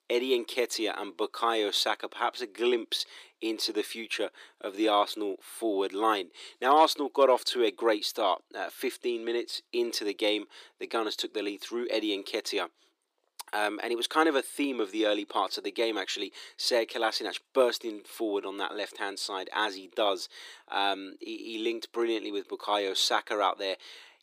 Eddie Nketiah, and Bukayo Saka perhaps a glimpse into the future of the Arsenal forward line? Now Arsenal got off to a great start. Uh, Fifteen minutes into the game, the Gunners took the lead through Eddie Nketiah, um, and it was kind of a theme of the early parts of the game. Actually, Serge Kalasinac bursting forward on that left-hand side as he does, um, he-, he linked brilliantly with Bukayo Saka out there.